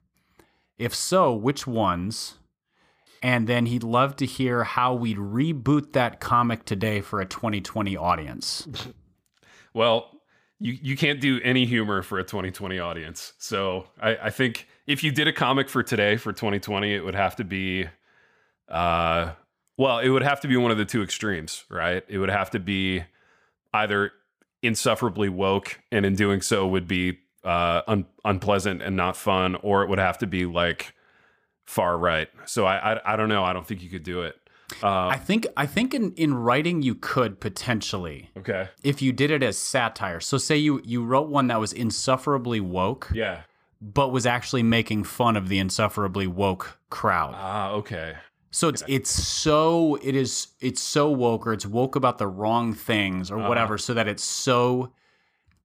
If so, which ones? And then he'd love to hear how we'd reboot that comic today for a 2020 audience. Well, you, you can't do any humor for a 2020 audience. So I, I think if you did a comic for today for 2020, it would have to be, uh, well, it would have to be one of the two extremes, right? It would have to be either insufferably woke and in doing so would be uh, un- unpleasant and not fun, or it would have to be like, Far right, so I, I I don't know. I don't think you could do it. Um, I think I think in, in writing you could potentially. Okay, if you did it as satire. So say you you wrote one that was insufferably woke. Yeah, but was actually making fun of the insufferably woke crowd. Ah, uh, okay. So it's okay. it's so it is it's so woke or it's woke about the wrong things or whatever, uh. so that it's so